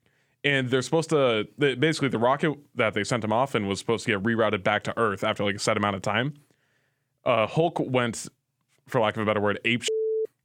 And they're supposed to basically the rocket that they sent him off in was supposed to get rerouted back to Earth after like a set amount of time. Uh, Hulk went, for lack of a better word, ape